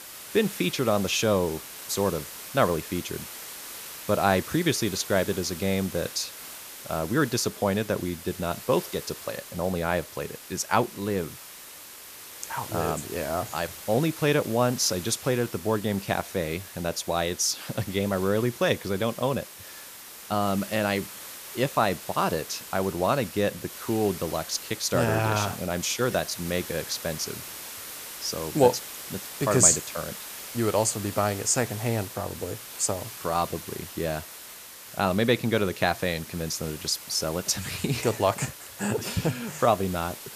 been featured on the show, sort of, not really featured, but I previously described it as a game that uh, we were disappointed that we did not both get to play it, and only I have played it. Is Outlive? Outlive, um, yeah. I've only played it once. I just played it at the board game cafe, and that's why it's a game I rarely play because I don't own it. Um, and I, if I bought it, I would want to get the cool deluxe Kickstarter yeah. edition, and I'm sure that's mega expensive. So, well, that's, that's part of my deterrent. You would also be buying it secondhand, probably. So, probably, yeah. Uh, maybe I can go to the cafe and convince them to just sell it to me. Good luck. Probably not.